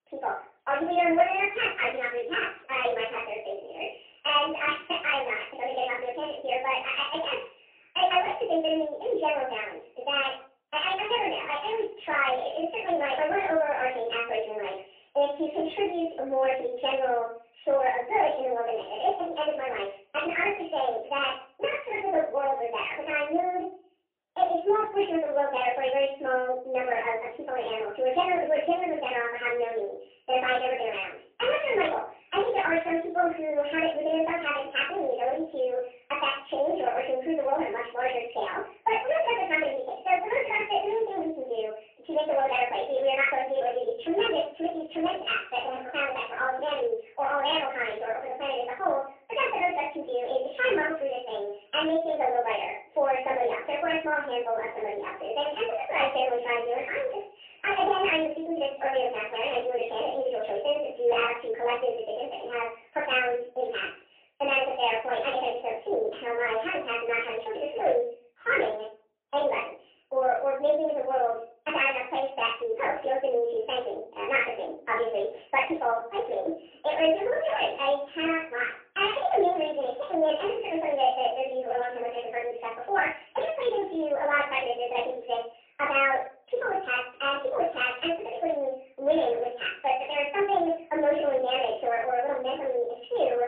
people. Arguably there are more than enough cats. I do not breed cats. I my cats are spayed and neutered. And I I am not. I feel like I'm getting off into a tangent here, but I I, I guess. I, I like to think that in the in the general balance that i i, I never know i i always try it, it is certainly my my one overarching aspiration in life is to contribute more to the general store of good in the world than negative if at the end of my life i can honestly say that not so much that the world was better but that i made a, a small portion of the world better for a very small number of of people and animals who are general who are genuinely better off for having known me than if I had never been around and that 's really my goal. I think there are some people who have it within themselves have the capacity and the ability to Affect change or, or to improve the world on a much larger scale. But for most of us, that's not going to be the case. So, for most of us, the, the main thing we can do to make the world a better place, we, we are not going to be able to do these tremendous, commit these tremendous acts that, that have profound effects for all of humanity or all of animal kind or, or for the planet as a whole. The best that most of us can do is is try to muddle through this thing and make things a little brighter for somebody else or for a small handful of somebody else's. and And so that's what I generally try to do. And I'm just i again, I was speaking to this earlier with mask wearing. I do understand that individual choices do add up to collective decisions that can have profound impacts. And that is a fair point. I guess I just don't see how my having cats and not having children is really harming. Anybody, or or making the world a bad enough place that the Pope feels the need to spank me, uh, not just me, obviously, but people like me. It was it was a little jarring. I cannot lie, and I think the main reason it hit me, and and this is certainly something that that those of you who are longtime listeners have heard me discuss before. It just plays into a lot of prejudices that I think exist about people with pets and people with cats, and specifically women with cats but that there is something emotionally damaged or or a little mentally askew